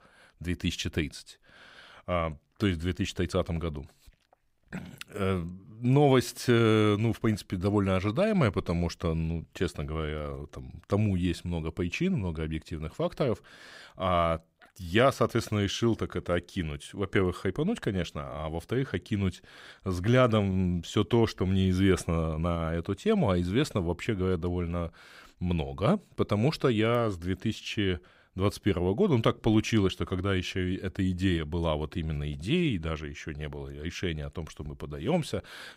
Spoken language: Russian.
в 2030 году. Новость, ну, в принципе, довольно ожидаемая, потому что, ну, честно говоря, там, тому есть много причин, много объективных факторов, а я, соответственно, решил так это окинуть. Во-первых, хайпануть, конечно, а во-вторых, окинуть взглядом все то, что мне известно на эту тему, а известно, вообще говоря, довольно много, потому что я с 2021 года, ну так получилось, что когда еще эта идея была вот именно идеей, даже еще не было решения о том, что мы подаемся,